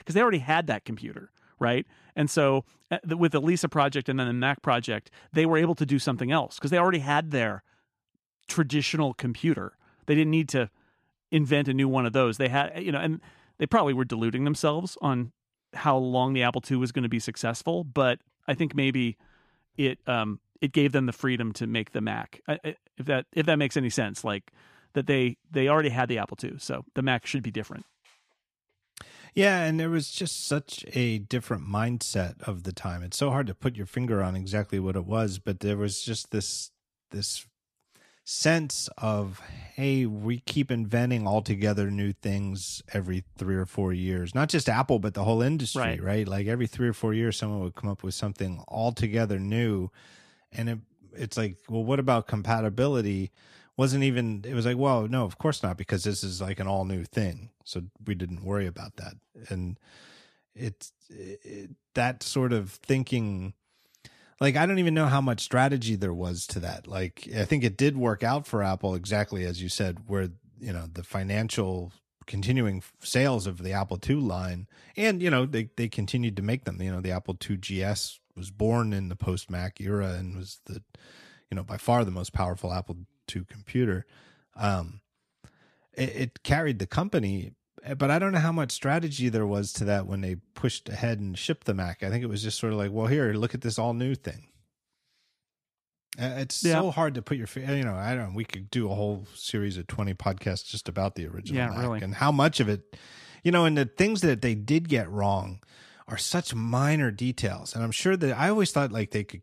they already had that computer, right? And so with the Lisa project and then the Mac project, they were able to do something else because they already had their traditional computer. They didn't need to invent a new one of those. They had, you know, and they probably were deluding themselves on how long the Apple II was going to be successful, but I think maybe it. it gave them the freedom to make the Mac, if that if that makes any sense. Like that they, they already had the Apple II, so the Mac should be different. Yeah, and there was just such a different mindset of the time. It's so hard to put your finger on exactly what it was, but there was just this this sense of hey, we keep inventing altogether new things every three or four years. Not just Apple, but the whole industry, right? right? Like every three or four years, someone would come up with something altogether new. And it, it's like, well, what about compatibility? Wasn't even, it was like, well, no, of course not, because this is like an all new thing. So we didn't worry about that. And it's it, that sort of thinking, like, I don't even know how much strategy there was to that. Like, I think it did work out for Apple exactly as you said, where, you know, the financial continuing sales of the Apple II line and, you know, they, they continued to make them, you know, the Apple II GS was born in the post Mac era and was the you know by far the most powerful Apple II computer. Um it, it carried the company. But I don't know how much strategy there was to that when they pushed ahead and shipped the Mac. I think it was just sort of like, well here, look at this all new thing. It's yeah. so hard to put your you know, I don't know. We could do a whole series of 20 podcasts just about the original yeah, Mac really. and how much of it you know and the things that they did get wrong are such minor details. And I'm sure that I always thought like they could